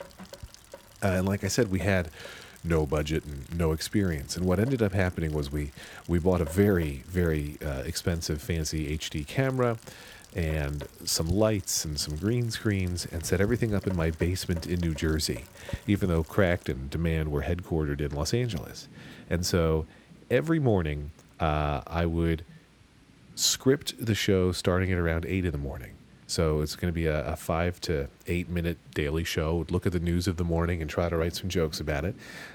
uh, and like I said, we had no budget and no experience. And what ended up happening was we, we bought a very, very uh, expensive fancy HD camera and some lights and some green screens and set everything up in my basement in New Jersey, even though Cracked and Demand were headquartered in Los Angeles. And so every morning uh, I would script the show starting at around eight in the morning. So it's going to be a, a five to eight minute daily show. I would look at the news of the morning and try to write some jokes about it.